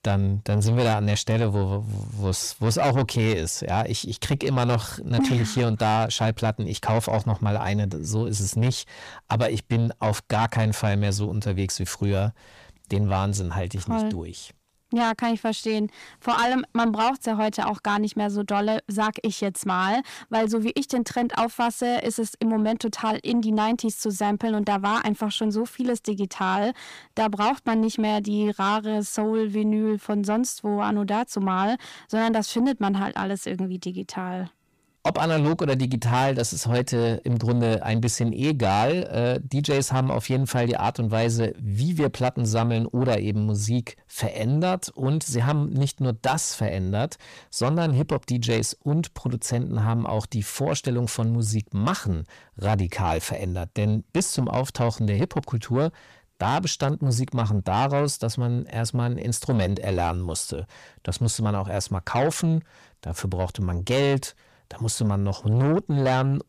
dann, dann sind wir da an der Stelle, wo es auch okay ist. Ja? Ich, ich kriege immer noch natürlich hier und da Schallplatten. Ich kaufe auch noch mal eine. So ist es nicht. Aber ich bin auf gar keinen Fall mehr so unterwegs wie früher. Den Wahnsinn halte ich Toll. nicht durch. Ja, kann ich verstehen. Vor allem, man braucht es ja heute auch gar nicht mehr so dolle, sag ich jetzt mal. Weil so wie ich den Trend auffasse, ist es im Moment total in die 90s zu samplen. Und da war einfach schon so vieles digital. Da braucht man nicht mehr die rare Soul-Vinyl von sonst wo an oder dazu mal. Sondern das findet man halt alles irgendwie digital. Ob analog oder digital, das ist heute im Grunde ein bisschen egal. DJs haben auf jeden Fall die Art und Weise, wie wir Platten sammeln oder eben Musik verändert. Und sie haben nicht nur das verändert, sondern Hip-Hop-DJs und Produzenten haben auch die Vorstellung von Musik machen radikal verändert. Denn bis zum Auftauchen der Hip-Hop-Kultur, da bestand Musik machen daraus, dass man erstmal ein Instrument erlernen musste. Das musste man auch erstmal kaufen. Dafür brauchte man Geld. Da musste man noch Noten lernen.